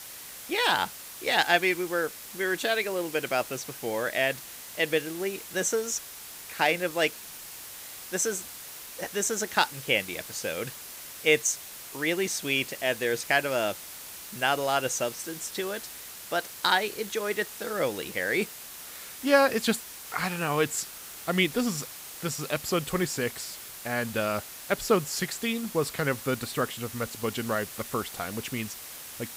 Yeah. Yeah, I mean we were we were chatting a little bit about this before, and admittedly, this is kind of like this is this is a cotton candy episode. It's really sweet and there's kind of a not a lot of substance to it, but I enjoyed it thoroughly, Harry. Yeah, it's just I don't know, it's I mean, this is this is episode twenty six, and uh episode sixteen was kind of the destruction of Metsubojinrai the first time, which means